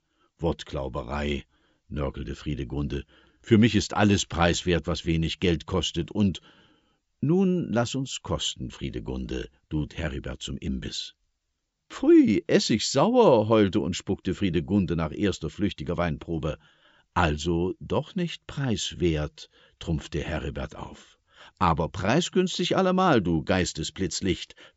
wortklauberei nörkelte friedegunde für mich ist alles preiswert was wenig geld kostet und nun, lass uns kosten, Friedegunde, lud Heribert zum Imbiss. Pfui, ess ich sauer, heulte und spuckte Friedegunde nach erster flüchtiger Weinprobe. Also doch nicht preiswert, trumpfte Heribert auf. Aber preisgünstig allemal, du Geistesblitzlicht,